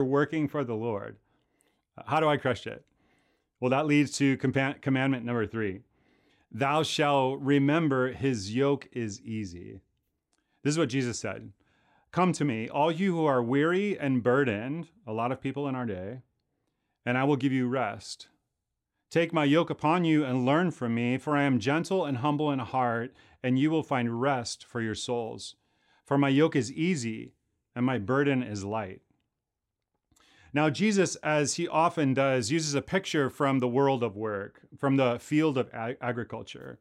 working for the Lord. How do I crush it? Well, that leads to compa- commandment number three. Thou shall remember his yoke is easy. This is what Jesus said. Come to me, all you who are weary and burdened, a lot of people in our day, and I will give you rest. Take my yoke upon you and learn from me, for I am gentle and humble in heart, and you will find rest for your souls. For my yoke is easy and my burden is light. Now, Jesus, as he often does, uses a picture from the world of work, from the field of agriculture.